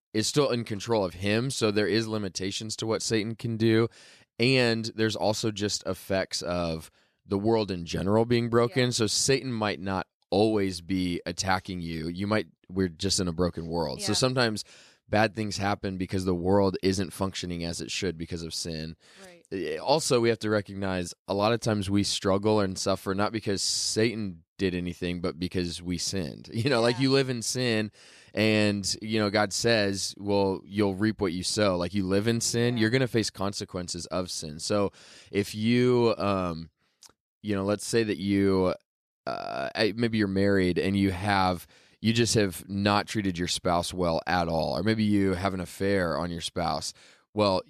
is still in control of him so there is limitations to what satan can do and there's also just effects of the world in general being broken yeah. so satan might not always be attacking you you might we're just in a broken world yeah. so sometimes bad things happen because the world isn't functioning as it should because of sin right. also we have to recognize a lot of times we struggle and suffer not because satan did anything but because we sinned you know yeah. like you live in sin and you know God says, well, you'll reap what you sow like you live in sin, yeah. you're gonna face consequences of sin so if you um you know let's say that you uh maybe you're married and you have you just have not treated your spouse well at all or maybe you have an affair on your spouse. Well,